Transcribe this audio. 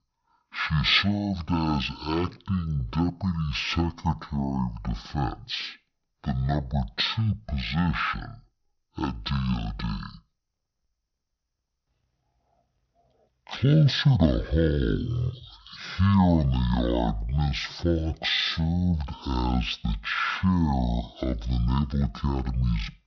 she served as Acting Deputy Secretary of Defense, the number two position at DoD closer to home here in the yard ms fox served as the chair of the naval academy's